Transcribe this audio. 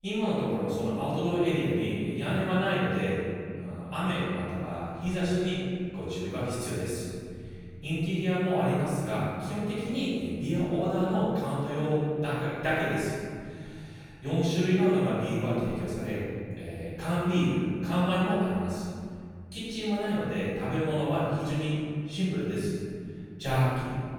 のところ、そのアウトドアエリアに屋根はないのであの、雨または日差しにご注意は必要です。インテリアもありますが、基本的にビアオーダーのカウンター用だけ,だけです。4種類の生ビールは提供され、えー、缶ビール、缶ワインもあります。キッチンはないので、食べ物は非常にシンプルです。ジャーキー、